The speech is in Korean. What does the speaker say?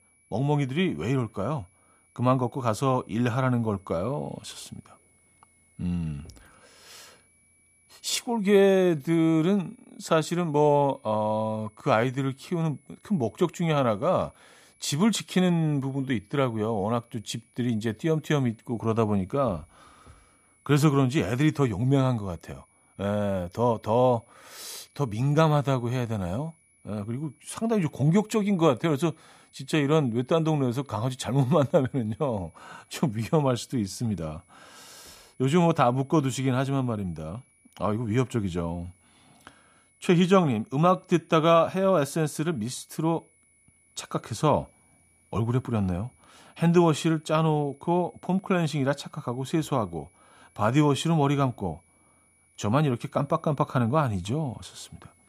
멍멍이들이 왜 이럴까요? 그만 걷고 가서 일하라는 걸까요? 하셨습니다. 음... 시골개들은 사실은 뭐, 어, 그 아이들을 키우는 큰 목적 중에 하나가 집을 지키는 부분도 있더라고요. 워낙 또 집들이 이제 띄엄띄엄 띄엄 있고 그러다 보니까. 그래서 그런지 애들이 더 용맹한 것 같아요. 예, 더, 더, 더 민감하다고 해야 되나요? 예, 그리고 상당히 좀 공격적인 것 같아요. 그래서 진짜 이런 외딴 동네에서 강아지 잘못 만나면은요, 좀 위험할 수도 있습니다. 요즘 뭐다 묶어두시긴 하지만 말입니다. 아, 이거 위협적이죠. 최희정 님, 음악 듣다가 헤어 에센스를 미스트로 착각해서 얼굴에 뿌렸네요. 핸드워시를 짜 놓고 폼클렌싱이라 착각하고 세수하고 바디워시로 머리 감고 저만 이렇게 깜빡깜빡하는 거 아니죠? 좋습니다.